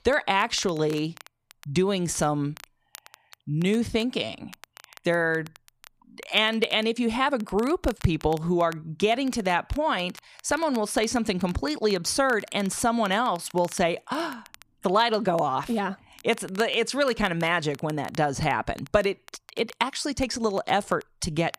they're actually doing some new thinking. They're and and if you have a group of people who are getting to that point, someone will say something completely absurd and someone else will say, Oh, the light'll go off. Yeah. It's the, it's really kind of magic when that does happen. But it it actually takes a little effort to get